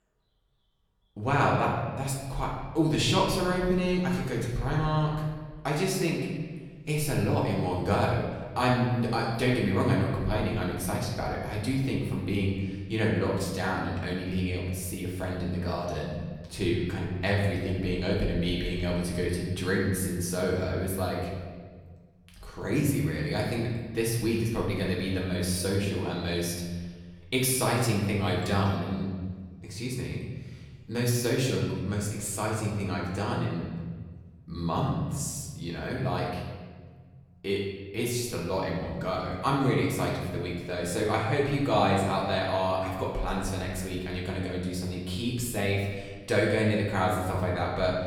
wow that that's quite all oh, the shops are opening. I could go to Primark. I just think it's a lot in one go. I'm I, don't get me wrong. I'm not complaining. I'm excited about it. But I do think from being you know locked down and only being able to see a friend in the garden to kind of everything being open and me being able to go to drinks in Soho is like crazy. Really, I think this week is probably going to be the most social and most exciting thing I've done. In excuse me, most social and most exciting thing I've done in months. You know, like it's just a lot in one go. I'm really excited for the week though. So I hope you guys out there are have got plans for next week and you're going to go and do something. Keep safe. Don't go near the crowds and stuff like that. But